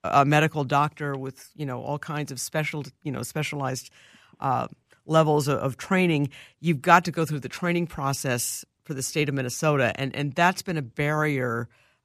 a medical doctor with you know all kinds of special you know specialized uh, levels of, of training. You've got to go through the training process for the state of Minnesota, and, and that's been a barrier.